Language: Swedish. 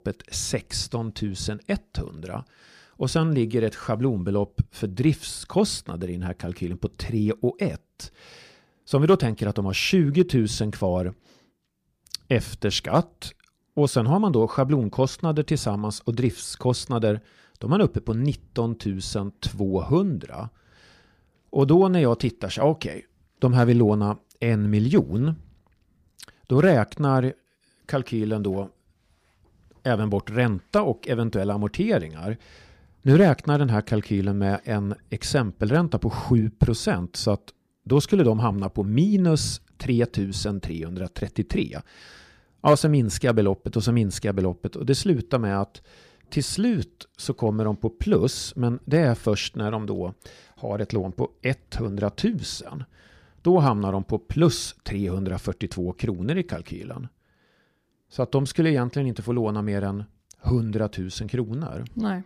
16 100. Och sen ligger ett schablonbelopp för driftskostnader i den här kalkylen på 3 och 1. Så om vi då tänker att de har 20 000 kvar efter skatt. Och sen har man då schablonkostnader tillsammans och driftskostnader. De är uppe på 19 19200. Och då när jag tittar så okej, okay, de här vill låna en miljon. Då räknar kalkylen då även bort ränta och eventuella amorteringar. Nu räknar den här kalkylen med en exempelränta på 7% så att då skulle de hamna på minus 333. Ja så minskar jag beloppet och så minskar jag beloppet och det slutar med att till slut så kommer de på plus men det är först när de då har ett lån på 100 000. Då hamnar de på plus 342 kronor i kalkylen. Så att de skulle egentligen inte få låna mer än 100 000 kronor. Nej.